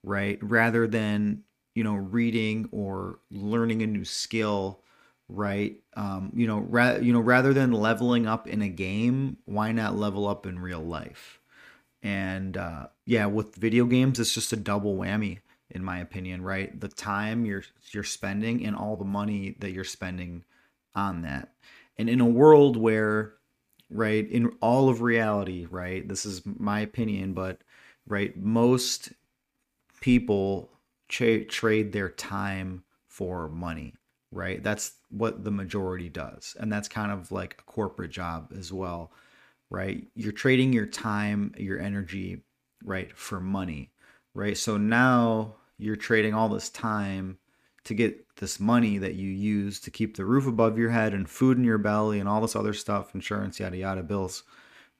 right? Rather than, you know, reading or learning a new skill, right? Um you know, ra- you know rather than leveling up in a game, why not level up in real life? And uh yeah, with video games, it's just a double whammy in my opinion right the time you're you're spending and all the money that you're spending on that and in a world where right in all of reality right this is my opinion but right most people tra- trade their time for money right that's what the majority does and that's kind of like a corporate job as well right you're trading your time your energy right for money Right. So now you're trading all this time to get this money that you use to keep the roof above your head and food in your belly and all this other stuff, insurance, yada, yada, bills.